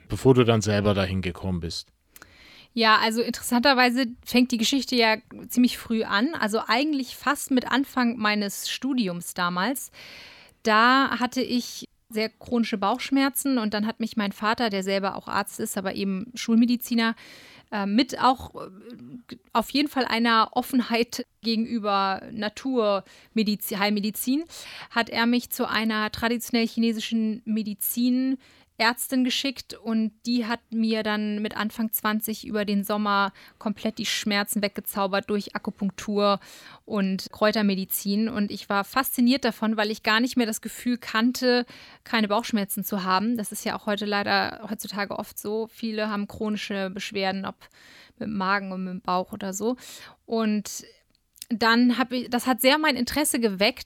bevor du dann selber dahin gekommen bist? Ja, also interessanterweise fängt die Geschichte ja ziemlich früh an. Also eigentlich fast mit Anfang meines Studiums damals, da hatte ich sehr chronische Bauchschmerzen und dann hat mich mein Vater, der selber auch Arzt ist, aber eben Schulmediziner, äh, mit auch äh, auf jeden Fall einer Offenheit gegenüber Natur, Naturmediz- Heilmedizin, hat er mich zu einer traditionell chinesischen Medizin ärztin geschickt und die hat mir dann mit Anfang 20 über den Sommer komplett die Schmerzen weggezaubert durch Akupunktur und Kräutermedizin und ich war fasziniert davon, weil ich gar nicht mehr das Gefühl kannte, keine Bauchschmerzen zu haben. Das ist ja auch heute leider auch heutzutage oft so, viele haben chronische Beschwerden, ob mit dem Magen und mit dem Bauch oder so und dann habe ich, das hat sehr mein Interesse